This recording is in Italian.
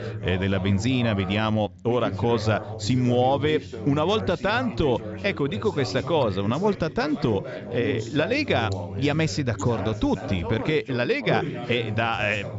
della benzina. Vediamo ora cosa si muove. Una volta tanto, ecco, dico questa cosa: una volta tanto eh, la Lega. Li ha messi d'accordo tutti, perché la Lega è da eh,